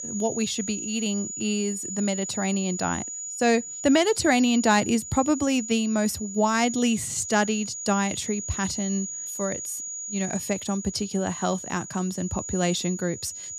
what we should be eating is the Mediterranean diet. So the Mediterranean diet is probably the most widely studied dietary pattern for its you know effect on particular health outcomes and population groups.